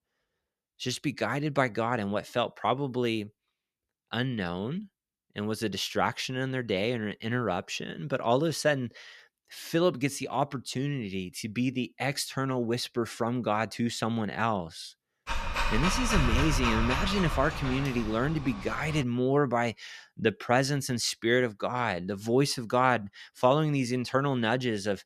just be guided by God in what felt probably unknown and was a distraction in their day and an interruption. But all of a sudden, Philip gets the opportunity to be the external whisper from God to someone else. And this is amazing. Imagine if our community learned to be guided more by the presence and spirit of God, the voice of God, following these internal nudges of